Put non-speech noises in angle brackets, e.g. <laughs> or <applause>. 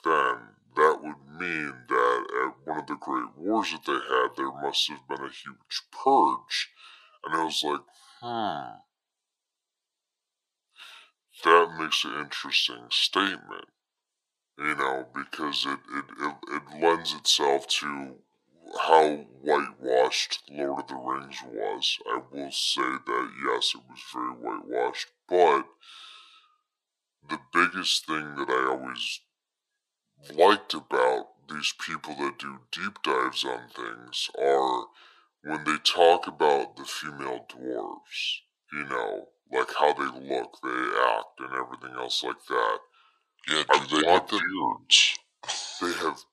then, that would mean that at one of the great wars that they had, there must have been a huge purge. And I was like, hmm, that makes an interesting statement, you know, because it it it, it lends itself to how whitewashed lord of the rings was i will say that yes it was very whitewashed but the biggest thing that i always liked about these people that do deep dives on things are when they talk about the female dwarves you know like how they look they act and everything else like that yeah do I they have them, beards <laughs> they have